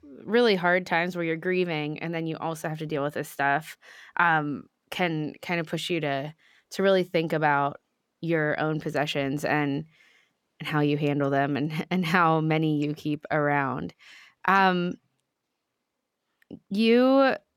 really hard times where you're grieving, and then you also have to deal with this stuff um, can kind of push you to to really think about your own possessions and and how you handle them, and and how many you keep around. Um, you,